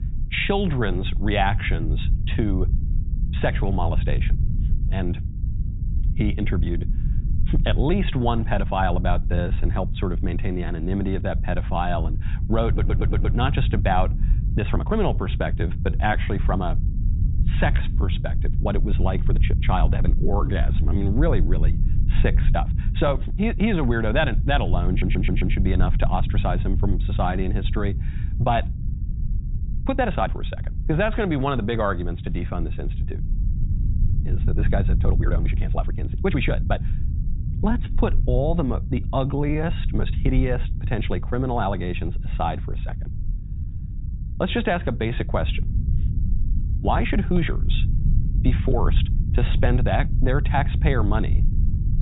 children's reactions to sexual molestation. And he interviewed at least one pedophile about this and helped sort of maintain the anonymity of that pedophile and wrote not just about this from a criminal perspective but actually from a sex perspective what it was like for the ch- child to have an orgasm i mean really really sick stuff so he, he's a weirdo that, that alone should be enough to ostracize him from society and history but put that aside for a second because that's going to be one of the big arguments to defund this institute is that this guy's a total weirdo and we should cancel alfred kinsey which we should but let's put all the, the ugliest most hideous potentially criminal allegations aside for a second Let's just ask a basic question. Why should Hoosiers be forced to spend that, their taxpayer money